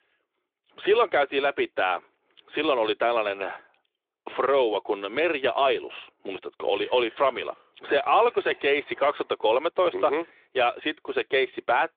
Silloin käytiin läpi tämä, silloin oli tällainen frouva kun Merja Ailus, muistatko, oli, oli Framila. Se alkoi se keissi 2013 mm-hmm. ja sitten kun se keissi